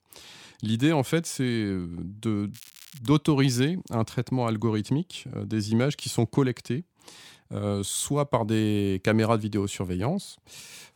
L'idée, en fait, c'est de, d'autoriser un traitement algorithmique des images qui sont collectées. Euh, soit par des caméras de vidéosurveillance, euh,